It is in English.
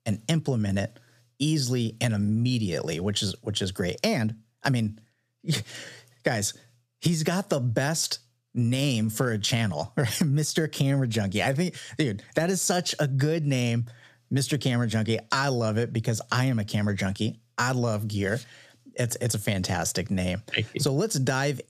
and implement it easily and immediately which is which is great and i mean guys he's got the best name for a channel right? mr camera junkie i think dude that is such a good name mr camera junkie i love it because i am a camera junkie i love gear it's it's a fantastic name Thank you. so let's dive